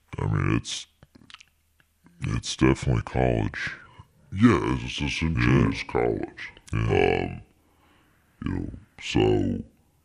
I mean, it's. It's definitely college. Yeah, it's essentially yeah. it's college. Yeah. Um, you know, so